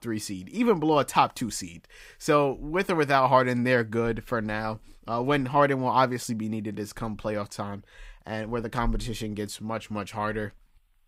three seed, even below a top two seed. So, with or without Harden, they're good for now. Uh, when Harden will obviously be needed is come playoff time, and where the competition gets much, much harder.